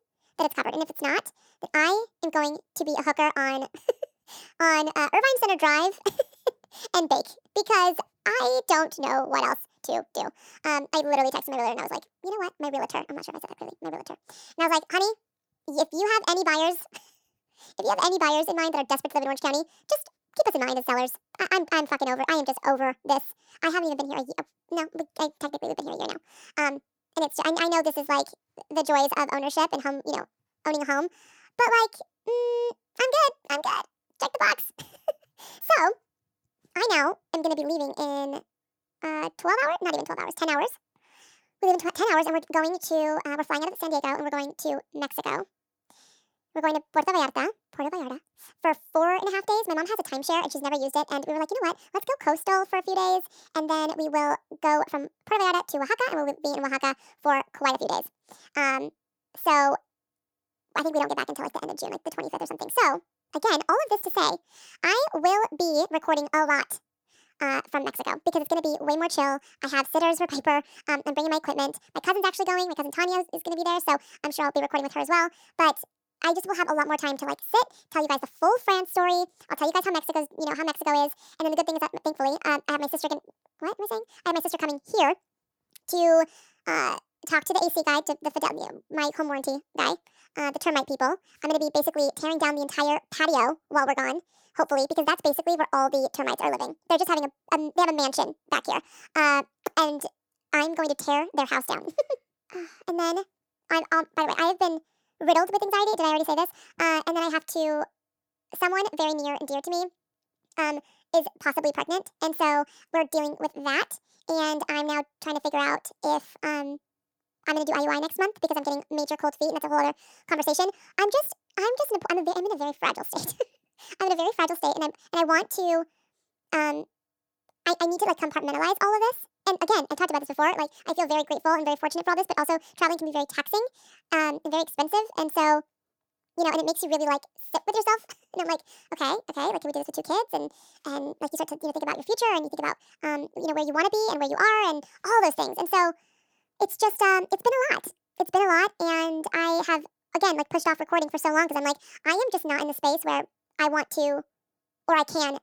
that it's covered. And if it's not, then I am going to be a hooker on, on uh Irvine Center Drive and bake because I don't know what else to do um i literally texted my realtor and i was like you know what my realtor i'm not sure if i said that clearly my realtor and i was like honey if you have any buyers if you have any buyers in mind that are desperate to live in orange county just keep us in mind as sellers I, i'm i'm fucking over i am just over this i haven't even been here a year oh, no we, i technically we've been here a year now um and it's just i, I know this is like the joys of ownership and home, you know, owning a home. But like, mm, I'm good. I'm good. Check the box. so, I now am gonna be leaving in uh twelve hours. Not even twelve hours. Ten hours. We leave in tw- ten hours, and we're going to. Uh, we're flying out of San Diego, and we're going to Mexico. We're going to Puerto Vallarta, Puerto Vallarta, for four and a half days. My mom has a timeshare and she's never used it. And we were like, you know what? Let's go coastal for a few days. And then we will go from Puerto Vallarta to Oaxaca. And we'll be in Oaxaca for quite a few days. Um, so I think we don't get back until like the end of June, like the 25th or something. So again, all of this to say. I will be recording a lot uh, from Mexico because it's going to be way more chill. I have sitters for Piper. Um, I'm bringing my equipment. My cousin's actually going. My cousin Tanya is, is going to be there. So I'm sure I'll be recording with her as well. But I just will have a lot more time to like sit, tell you guys the full France story. I'll tell you guys how Mexico's, you know, how Mexico is. And then the good thing is that thankfully, uh, I have my sister again. What am I saying? I have my sister coming here to uh, talk to the AC guy, to the Fidel, my home warranty guy, uh, the termite people. I'm going to be basically tearing down the entire patio while we're gone hopefully because that's basically where all the termites are living they're just having a, a they have a mansion back here uh and i'm going to tear their house down and then i'm all, by the way i have been riddled with anxiety did i already say this uh and then i have to someone very near and dear to me um is possibly pregnant and so we're dealing with that, and I'm now trying to figure out if um I'm gonna do IUI next month because I'm getting major cold feet, and that's a whole other conversation. I'm just, I'm just in a, I'm a very, I'm in a very fragile state. I'm in a very fragile state, and I'm, and I want to, um, I, I need to like compartmentalize all of this. And again, I've talked about this before. Like, I feel very grateful and very fortunate for all this, but also traveling can be very taxing um and very expensive. And so you know, and it makes you really like sit with yourself and I'm like, okay, okay, like can we do this with two kids and and like you start to, you know, think about your future and you think about um you know, where you want to be and where you are and all those things. And so it's just, um, it's been a lot. It's been a lot, and I have, again, like pushed off recording for so long because I'm like, I am just not in the space where I want to, or I can,